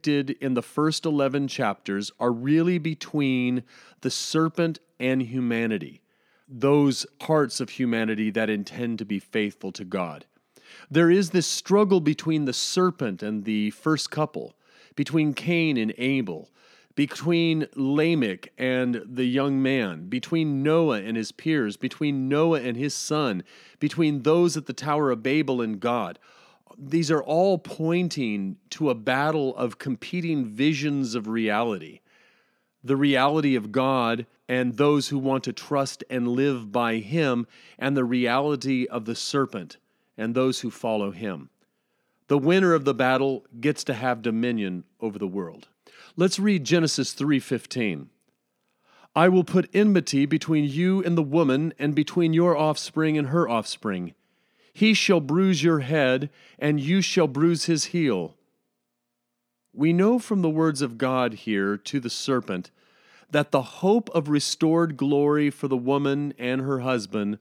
in the first 11 chapters are really between the serpent and humanity those parts of humanity that intend to be faithful to God. There is this struggle between the serpent and the first couple, between Cain and Abel, between Lamech and the young man, between Noah and his peers, between Noah and his son, between those at the Tower of Babel and God. These are all pointing to a battle of competing visions of reality. The reality of God and those who want to trust and live by him and the reality of the serpent and those who follow him the winner of the battle gets to have dominion over the world let's read genesis 3:15 i will put enmity between you and the woman and between your offspring and her offspring he shall bruise your head and you shall bruise his heel we know from the words of god here to the serpent that the hope of restored glory for the woman and her husband